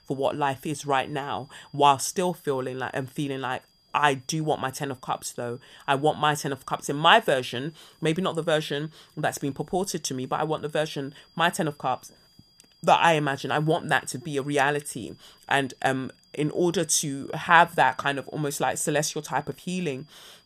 for what life is right now while still feeling like and feeling like. I do want my 10 of cups though. I want my 10 of cups in my version, maybe not the version that's been purported to me, but I want the version my 10 of cups that I imagine. I want that to be a reality. And um in order to have that kind of almost like celestial type of healing